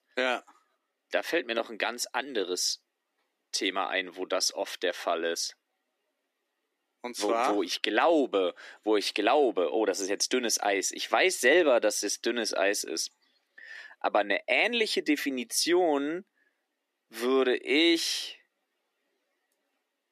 ja, da fällt mir noch ein ganz anderes Thema ein, wo das oft der Fall ist. Und zwar. Wo, wo ich glaube, wo ich glaube, oh, das ist jetzt dünnes Eis. Ich weiß selber, dass es dünnes Eis ist. Aber eine ähnliche Definition würde ich.